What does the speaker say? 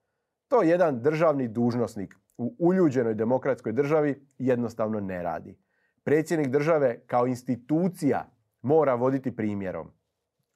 To je jedan državni dužnosnik u uljuđenoj demokratskoj državi jednostavno ne radi. Predsjednik države kao institucija mora voditi primjerom.